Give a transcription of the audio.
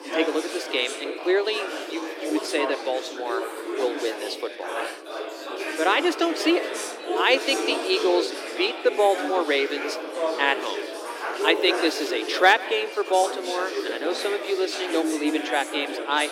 take a look at this game and clearly you you would say that Baltimore will win this football game. But I just don't see it. I think the Eagles beat the Baltimore Ravens at home. I think this is a trap game for Baltimore, and I know some of you listening don't believe in trap games. I